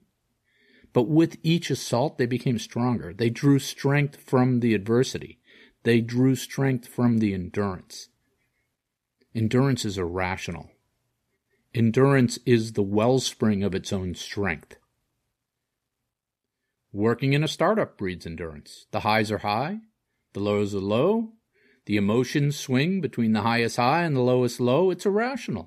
But with each assault, they became stronger. They drew strength from the adversity. They drew strength from the endurance. Endurance is irrational. Endurance is the wellspring of its own strength. Working in a startup breeds endurance. The highs are high. The lows are low. The emotions swing between the highest high and the lowest low. It's